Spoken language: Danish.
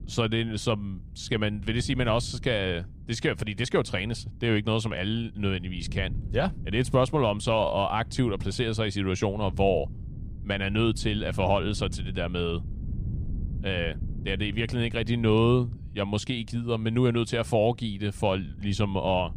så det som skal man, vil det sige, man også skal, det skal, fordi det skal jo trænes. Det er jo ikke noget, som alle nødvendigvis kan. Ja. Er det et spørgsmål om så at aktivt at placere sig i situationer, hvor man er nødt til at forholde sig til det der med, øh, det er det virkelig ikke rigtig noget, jeg måske ikke gider, men nu er jeg nødt til at foregive det for ligesom at,